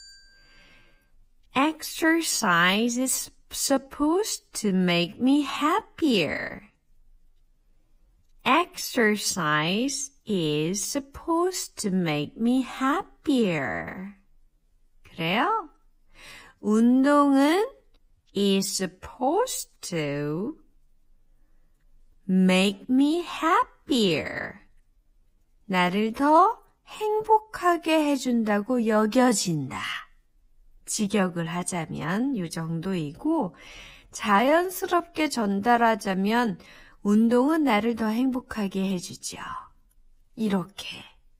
Exercise is supposed to make me happier. Exercise is supposed to make me happier. 그래요? 운동은 is supposed to make me happier. 나를 더 행복하게 해준다고 여겨진다. 직역을 하자면 이 정도이고, 자연스럽게 전달하자면 운동은 나를 더 행복하게 해주죠. 이렇게